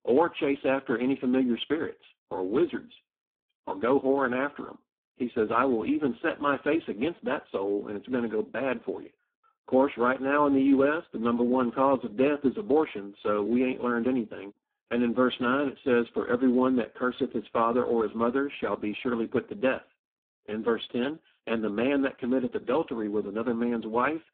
Or chase after any familiar spirits. Or wizards. Or go whoring after them. He says, I will even set my face against that soul and it's going to go bad for you. Of course, right now in the U.S., the number one cause of death is abortion, so we ain't learned anything. And in verse 9, it says, For every one that curseth his father or his mother shall be surely put to death. In verse 10, And the man that committeth adultery with another man's wife,